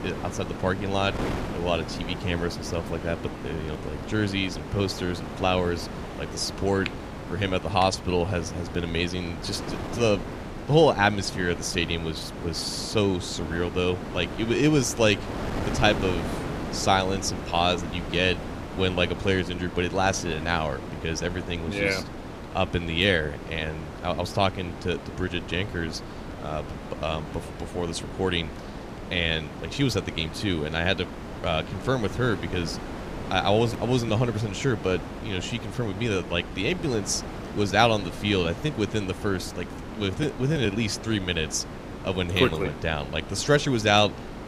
outside the parking lot. There are a lot of TV cameras and stuff like that, but they, you know, like jerseys and posters and flowers. Like the support for him at the hospital has has been amazing. Just the the whole atmosphere of the stadium was, was so surreal though like it, it was like the type of silence and pause that you get when like a player is injured but it lasted an hour because everything was yeah. just up in the air and i, I was talking to, to bridget jankers uh, b- um, b- before this recording and like she was at the game too and i had to uh, confirm with her because I, I, wasn't, I wasn't 100% sure but you know she confirmed with me that like the ambulance was out on the field. I think within the first like within, within at least three minutes of when quickly. Hamlin went down, like the stretcher was out